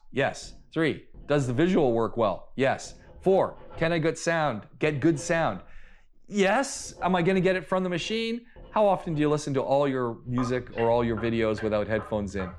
Yes. 3. Does the visual work well? Yes. 4. Can I get sound? Get good sound. Yes. Am I going to get it from the machine? How often do you listen to all your music or all your videos without headphones in?